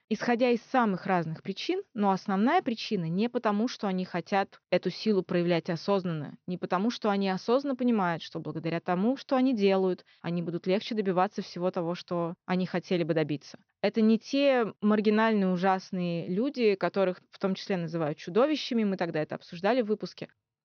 исходя из самых разных причин, но основная причина не потому, что они хотят эту силу проявлять осознанно, не потому, что они осознанно понимают, что благодаря тому, что они делают, они будут легче добиваться всего того, что они хотели бы добиться. Это не те маргинальные ужасные люди, которых в том числе называют чудовищами, мы тогда это обсуждали в выпуске.